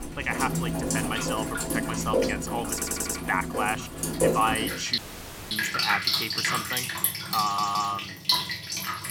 like I have to like defend myself or protect myself against all of this backlash if I choose to advocate for something. Um,